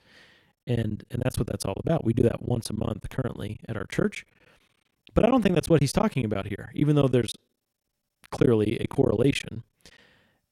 and and that's what that's all about. We do that once a month currently at our church, but I don't think that's what he's talking about here. Even though there's clearly a correlation,